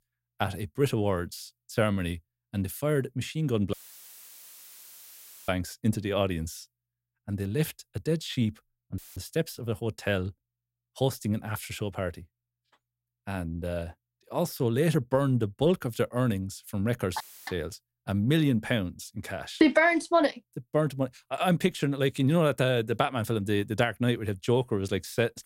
at a Brit Awards ceremony, and they fired machine gun blanks into the audience. And they left a dead sheep on the steps of a hotel hosting an after-show party. And uh, they also later burned the bulk of their earnings from record sales—a million pounds in cash. They burned money. They burned money. I- I'm picturing, it like, you know, that the, the Batman film, the, the Dark Knight, would have Joker was like set,